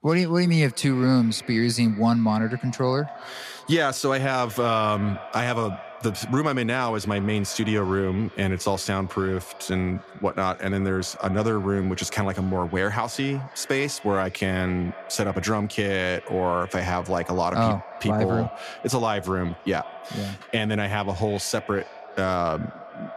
What do, you, what do you mean you have two rooms, but you're using one monitor controller? Yeah. So I have, um, I have a, the room I'm in now is my main studio room, and it's all soundproofed and whatnot. And then there's another room which is kind of like a more warehousey space where I can set up a drum kit, or if I have like a lot of pe- oh, pe- people, it's a live room. Yeah, yeah. And then I have a whole separate um,